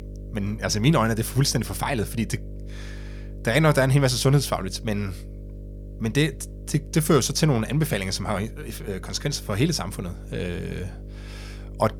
men altså i mine øjne er det fuldstændig forfejlet, fordi det, der er noget, der er en hel masse sundhedsfagligt, men, men det, det, det fører så til nogle anbefalinger, som har konsekvenser for hele samfundet. Øh, og,